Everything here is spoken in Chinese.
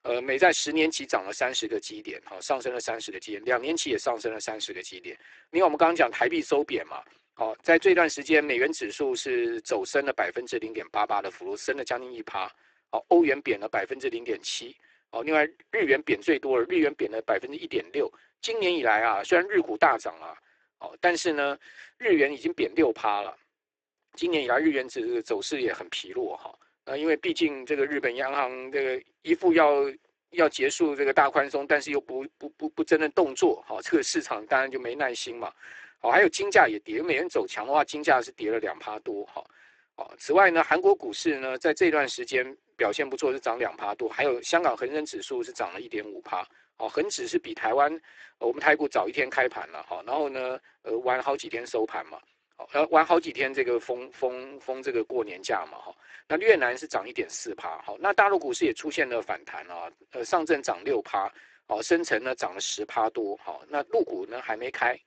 哦。呃，美债十年期涨了三十个基点，哦、上升了三十个基点，两年期也上升了三十个基点。另外，我们刚刚讲台币收贬嘛。好、哦，在这段时间，美元指数是走升了百分之零点八八的幅度，升了将近一趴。好、哦，欧元贬了百分之零点七。哦，另外日元贬最多了，日元贬了百分之一点六。今年以来啊，虽然日股大涨啊，哦，但是呢，日元已经贬六趴了。今年以来，日元指走势也很疲弱哈、哦。那因为毕竟这个日本央行这个一副要要结束这个大宽松，但是又不不不不真正动作，好、哦，这个市场当然就没耐心嘛。好，还有金价也跌，因为美元走强的话，金价是跌了两趴多，哈哦。此外呢，韩国股市呢，在这段时间表现不错，是涨两趴多。还有香港恒生指数是涨了一点五趴，恒指是比台湾，我们台股早一天开盘了，哈。然后呢，呃，玩好几天收盘嘛，呃，玩好几天这个封封封这个过年假嘛，哈。那越南是涨一点四趴，好，那大陆股市也出现了反弹啊，呃，上证涨六趴。哦，深成呢涨了十趴多，好、哦，那入股呢还没开